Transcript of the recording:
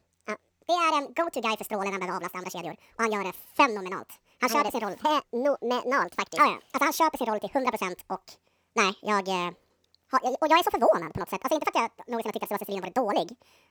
Ja. Det är en go-to-guy för strålen. när han behöver avlasta andra kedjor. Och han gör det fenomenalt. Han, han köper det sin roll. Fenomenalt, fä- faktiskt. Ja, ja. Alltså, han köper sin roll till 100 procent och Nej, jag, eh, ha, jag... Och jag är så förvånad på något sätt. Alltså Inte för att jag någonsin har tyckt att Sebastian Selin har varit dålig